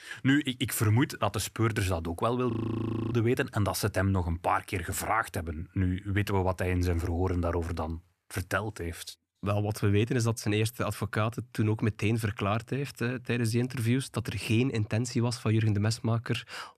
Okay. Nu, ik, ik vermoed dat de speurders dat ook wel wilden weten en dat ze het hem nog een paar keer gevraagd hebben. Nu weten we wat hij in zijn verhoren daarover dan verteld heeft. Wel, wat we weten is dat zijn eerste advocaat het toen ook meteen verklaard heeft hè, tijdens die interviews dat er geen intentie was van Jurgen de Mesmaker